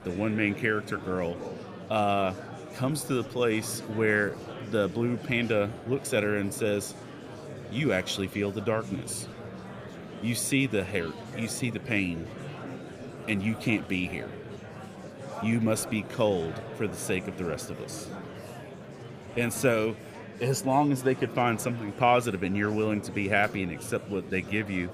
the one main character girl uh comes to the place where the blue panda looks at her and says you actually feel the darkness you see the hurt you see the pain and you can't be here you must be cold for the sake of the rest of us and so as long as they could find something positive and you're willing to be happy and accept what they give you,